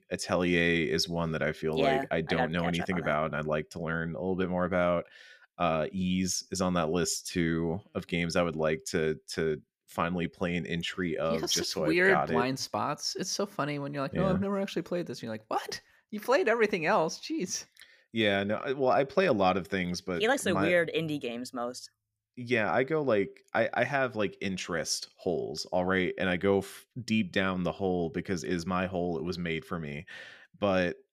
Atelier is one that I feel yeah, like I don't I know anything about and I'd like to learn a little bit more about. Uh Ease is on that list too of games I would like to to finally play an entry of yeah, just so weird I got blind it. spots it's so funny when you're like no yeah. i've never actually played this and you're like what you played everything else jeez yeah no well i play a lot of things but he likes my, the weird my, indie games most yeah i go like I, I have like interest holes all right and i go f- deep down the hole because is my hole it was made for me but